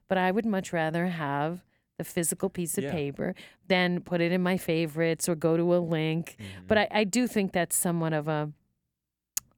but I would much rather have." A physical piece of yeah. paper, then put it in my favorites or go to a link. Mm-hmm. But I, I do think that's somewhat of a